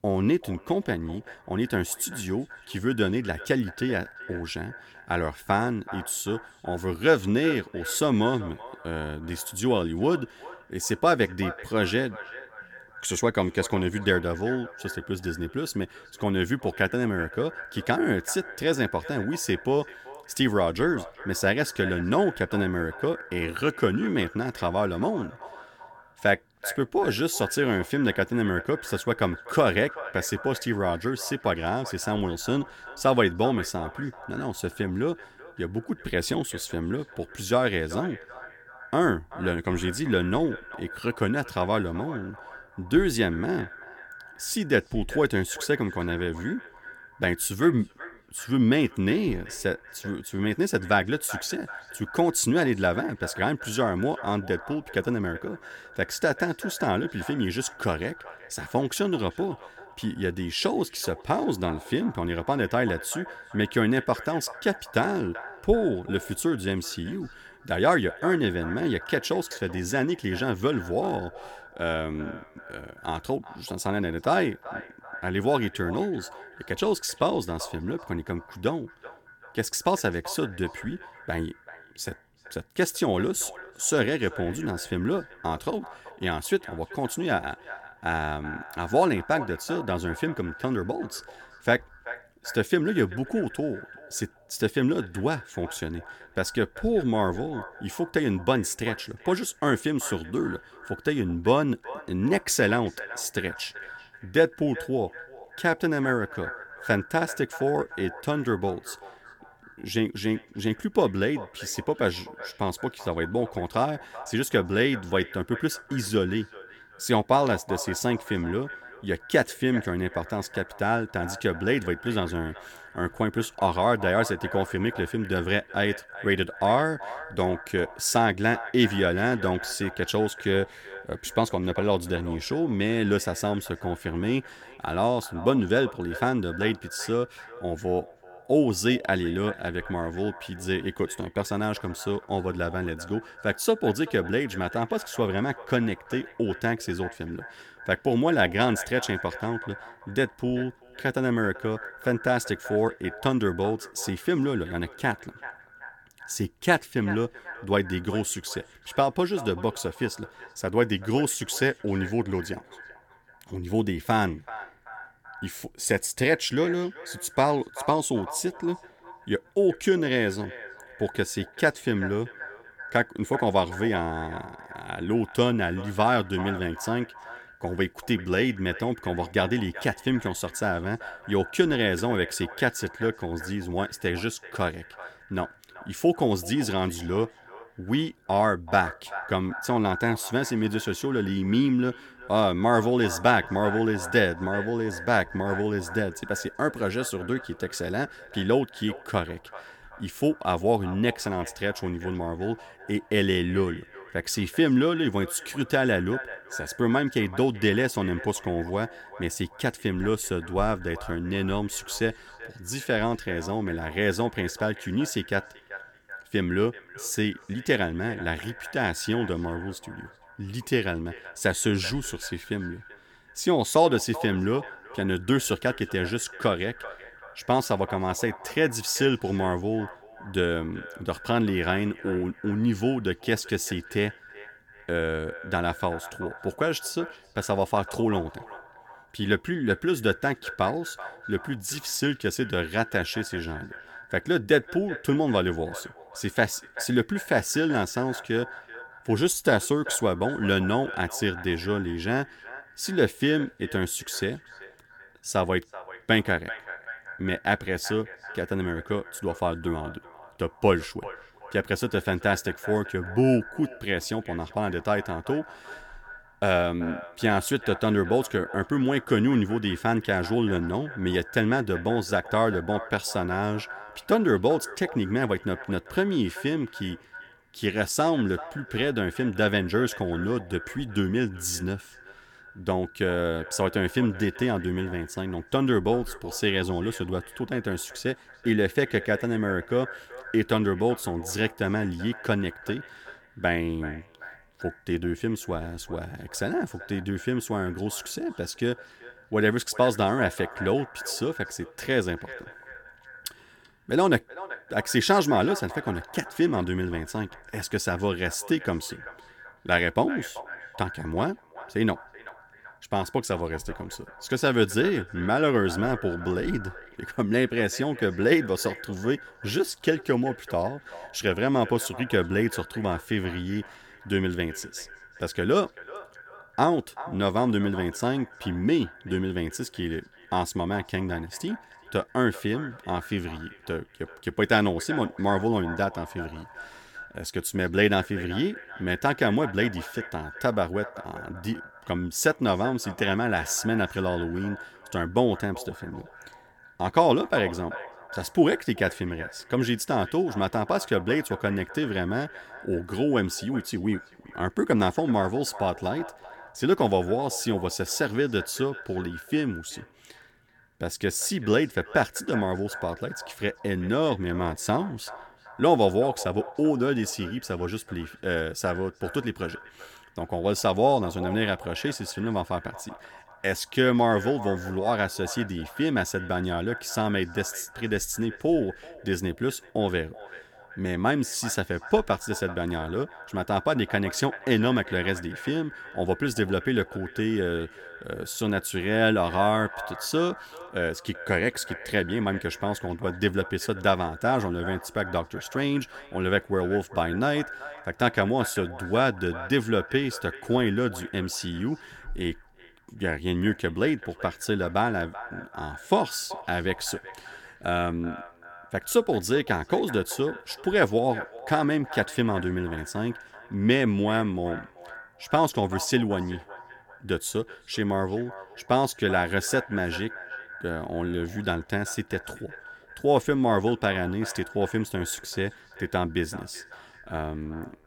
On est une compagnie, on est un studio qui veut donner de la qualité à, aux gens, à leurs fans et tout ça. On veut revenir au summum euh, des studios Hollywood et c'est pas avec des projets que ce soit comme qu'est-ce qu'on a vu Daredevil, ça c'était plus Disney+, mais ce qu'on a vu pour Captain America qui est quand même un titre très important. Oui, c'est pas Steve Rogers, mais ça reste que le nom Captain America est reconnu maintenant à travers le monde. Fait tu peux pas juste sortir un film de Captain America puis que ce soit comme correct parce que c'est pas Steve Rogers c'est pas grave c'est Sam Wilson ça va être bon mais sans plus non non ce film là il y a beaucoup de pression sur ce film là pour plusieurs raisons un le, comme comme j'ai dit le nom est reconnu à travers le monde deuxièmement si Deadpool 3 est un succès comme qu'on avait vu ben tu veux m- tu veux maintenir cette tu veux, tu veux maintenir cette vague-là de succès, tu veux continuer à aller de l'avant parce qu'il y a quand même plusieurs mois entre Deadpool et Captain America. Fait que si tu attends tout ce temps-là puis le film est juste correct, ça fonctionnera pas. Puis il y a des choses qui se passent dans le film, puis on n'ira pas en détail là-dessus, mais qui ont une importance capitale pour le futur du MCU. D'ailleurs, il y a un événement, il y a quelque chose qui se fait des années que les gens veulent voir euh, euh, entre autres, je s'en aller dans détail détails, Allez voir Eternals. Il y a quelque chose qui se passe dans ce film-là puis qu'on est comme coudon. Qu'est-ce qui se passe avec ça depuis? Ben, cette, cette question-là serait répondue dans ce film-là, entre autres. Et ensuite, on va continuer à, à, à voir l'impact de ça dans un film comme Thunderbolts. Fait que, ce film-là, il y a beaucoup autour. C'est, ce film-là doit fonctionner. Parce que pour Marvel, il faut que tu aies une bonne stretch. Là. Pas juste un film sur deux. Il faut que tu aies une bonne, une excellente stretch. Deadpool 3, Captain America, Fantastic Four et Thunderbolts. J'inclus pas Blade, puis c'est pas parce je pense pas que ça va être bon. Au contraire, c'est juste que Blade va être un peu plus isolé. Si on parle de ces cinq films-là. Il y a quatre films qui ont une importance capitale, tandis que Blade va être plus dans un, un coin plus horreur. D'ailleurs, ça a été confirmé que le film devrait être rated R, donc sanglant et violent. Donc, c'est quelque chose que, puis je pense qu'on en a parlé lors du dernier show, mais là, ça semble se confirmer. Alors, c'est une bonne nouvelle pour les fans de Blade, puis tout ça, on va oser aller là avec Marvel, puis dire, écoute, c'est un personnage comme ça, on va de l'avant, let's go. Fait que ça pour dire que Blade, je ne m'attends pas à ce qu'il soit vraiment connecté autant que ces autres films-là. Fait que pour moi, la grande stretch importante, là, Deadpool, Captain America, Fantastic Four et Thunderbolts, ces films-là, il y en a quatre. Là. Ces quatre films-là doivent être des gros succès. Puis je ne parle pas juste de box-office, là. ça doit être des gros succès au niveau de l'audience, au niveau des fans. Il faut, cette stretch-là, là, si tu, parles, tu penses au titre, il n'y a aucune raison pour que ces quatre films-là, quand, une fois qu'on va arriver en, à l'automne, à l'hiver 2025, qu'on va écouter Blade, mettons, puis qu'on va regarder les quatre films qui ont sorti avant, il n'y a aucune raison avec ces quatre titres-là qu'on se dise, ouais, c'était juste correct. Non. Il faut qu'on se dise rendu là, we are back. Comme on l'entend souvent, ces médias sociaux, les mimes, là, ah, Marvel is back, Marvel is dead, Marvel is back, Marvel is dead. C'est parce y a un projet sur deux qui est excellent, puis l'autre qui est correct. Il faut avoir une excellente stretch au niveau de Marvel, et elle est là. là. Fait que ces films-là, là, ils vont être scrutés à la loupe. Ça se peut même qu'il y ait d'autres délais si on n'aime pas ce qu'on voit, mais ces quatre films-là se doivent d'être un énorme succès pour différentes raisons, mais la raison principale qui unit ces quatre films-là, c'est littéralement la réputation de Marvel Studio littéralement. Ça se joue sur ces films-là. Si on sort de ces films-là, puis il y en a deux sur quatre qui étaient juste corrects, je pense que ça va commencer à être très difficile pour Marvel de, de reprendre les rênes au, au niveau de qu'est-ce que c'était euh, dans la phase 3. Pourquoi je dis ça? Parce que ça va faire trop longtemps. Puis le plus, le plus de temps qui passe, le plus difficile que c'est de rattacher ces gens-là. Fait que là, Deadpool, tout le monde va aller voir ça. C'est, faci- c'est le plus facile dans le sens que il faut juste t'assurer qu'il soit bon. Le nom attire déjà les gens. Si le film est un succès, ça va être pas correct. Mais après ça, Captain America, tu dois faire deux en deux. Tu pas le choix. Puis après ça, tu as Fantastic Four qui a beaucoup de pression. pour en reparler en détail tantôt. Euh, puis ensuite, tu as Thunderbolts qui est un peu moins connu au niveau des fans qui le nom. Mais il y a tellement de bons acteurs, de bons personnages. Puis Thunderbolts, techniquement, va être notre premier film qui. Qui ressemble le plus près d'un film d'Avengers qu'on a depuis 2019. Donc, euh, ça va être un film d'été en 2025. Donc, Thunderbolts, pour ces raisons-là, ça doit tout autant être un succès. Et le fait que Captain America et Thunderbolts sont directement liés, connectés, ben, il faut que tes deux films soient soient excellents. Il faut que tes deux films soient un gros succès parce que whatever ce qui se passe dans un affecte l'autre, puis tout ça. Fait que c'est très important. Mais là, on a avec ces changements-là, ça fait qu'on a quatre films en 2025. Est-ce que ça va rester comme ça? La réponse, tant qu'à moi, c'est non. Je pense pas que ça va rester comme ça. Ce que ça veut dire, malheureusement, pour Blade, j'ai comme l'impression que Blade va se retrouver juste quelques mois plus tard. Je ne serais vraiment pas surpris que Blade se retrouve en février 2026. Parce que là, entre novembre 2025 puis mai 2026, qui est en ce moment à Kang Dynasty, tu as un film en février qui n'a pas été annoncé, Marvel a une date en février. Est-ce que tu mets Blade en février? Mais tant qu'à moi, Blade, il fit en tabarouette en 10, comme 7 novembre c'est littéralement la semaine après l'Halloween. C'est un bon temps pour ce film-là. Encore là, par exemple, ça se pourrait que les quatre films restent. Comme j'ai dit tantôt, je ne m'attends pas à ce que Blade soit connecté vraiment au gros MCU. Et tu sais, oui, un peu comme dans le fond, Marvel Spotlight, c'est là qu'on va voir si on va se servir de ça pour les films aussi. Parce que si Blade fait partie de Marvel Spotlight, ce qui ferait énormément de sens, là, on va voir que ça va au-delà des séries et ça va juste pour, les, euh, ça va pour tous les projets. Donc, on va le savoir dans un avenir rapproché si ce film-là va en faire partie. Est-ce que Marvel va vouloir associer des films à cette bannière-là qui semble être desti- prédestinée pour Disney Plus On verra. Mais même si ça fait pas partie de cette bannière-là, je m'attends pas à des connexions énormes avec le reste des films. On va plus développer le côté euh, euh, surnaturel, horreur, puis tout ça. Euh, ce qui est correct, ce qui est très bien, même que je pense qu'on doit développer ça davantage. On l'avait un petit peu avec Doctor Strange, on l'avait avec Werewolf by Night. Fait que tant qu'à moi, on se doit de développer ce coin-là du MCU. Et il n'y a rien de mieux que Blade pour partir le bal à, en force avec ça. Um, fait que tout ça pour dire qu'en cause de ça, je pourrais voir quand même quatre films en 2025, mais moi, mon... je pense qu'on veut s'éloigner de ça. Chez Marvel, je pense que la recette magique, euh, on l'a vu dans le temps, c'était trois. Trois films Marvel par année, si t'es trois films, c'est un succès, t'es en business. Euh,